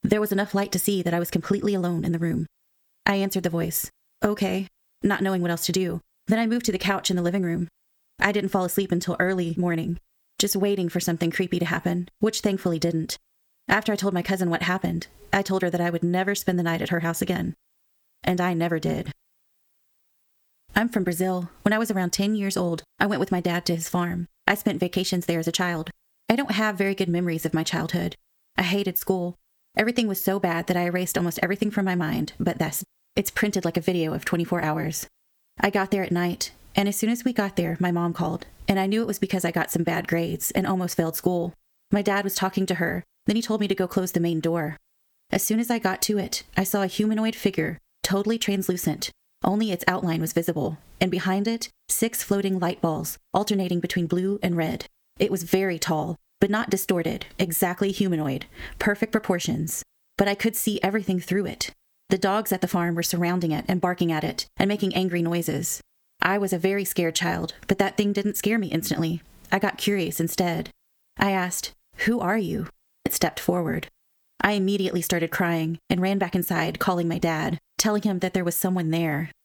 There was enough light to see that I was completely alone in the room. I answered the voice, okay, not knowing what else to do. Then I moved to the couch in the living room. I didn't fall asleep until early morning, just waiting for something creepy to happen. Which thankfully didn't. After I told my cousin what happened, I told her that I would never spend the night at her house again. And I never did. I'm from Brazil. When I was around 10 years old, I went with my dad to his farm. I spent vacations there as a child. I don't have very good memories of my childhood. I hated school. Everything was so bad that I erased almost everything from my mind but this. It's printed like a video of 24 hours. I got there at night, and as soon as we got there, my mom called, and I knew it was because I got some bad grades and almost failed school. My dad was talking to her, then he told me to go close the main door. As soon as I got to it, I saw a humanoid figure, totally translucent. Only its outline was visible, and behind it, six floating light balls, alternating between blue and red. It was very tall, but not distorted, exactly humanoid, perfect proportions. But I could see everything through it. The dogs at the farm were surrounding it and barking at it and making angry noises. I was a very scared child, but that thing didn't scare me instantly i got curious instead i asked who are you it stepped forward i immediately started crying and ran back inside calling my dad telling him that there was someone there